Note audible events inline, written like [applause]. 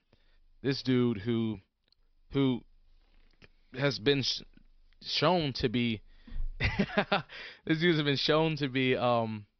this dude who who has been shown to be [laughs] this dude has been shown to be um,